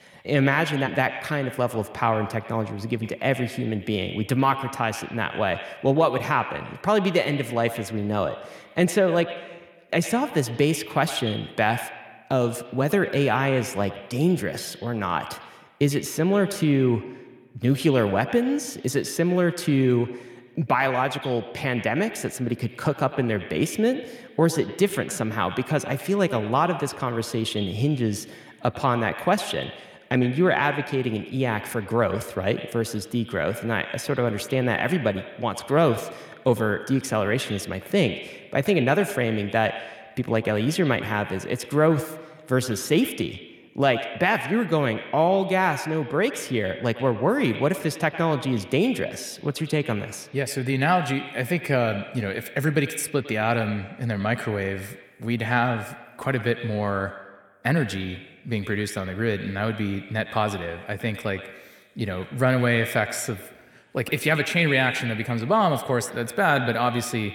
Imagine that that kind of level of power and technology was given to every human being. We democratize it in that way. Well, what would happen? It'd probably be the end of life as we know it. And so, like, I still have this base question, Beth of whether AI is like dangerous or not, is it similar to nuclear weapons? Is it similar to biological pandemics that somebody could cook up in their basement? Or is it different somehow? Because I feel like a lot of this conversation hinges upon that question. I mean, you were advocating an EAC for growth, right? Versus degrowth. And I, I sort of understand that everybody wants growth over deacceleration is my thing. But I think another framing that people like Eliezer might have is it's growth versus safety. Like, Beth, you were going all gas, no brakes here. Like, we're worried, what if this technology is dangerous? What's your take on this? Yeah, so the analogy, I think, uh, you know, if everybody could split the atom in their microwave, we'd have quite a bit more energy being produced on the grid, and that would be net positive. I think like, you know, runaway effects of, like if you have a chain reaction that becomes a bomb, of course that's bad, but obviously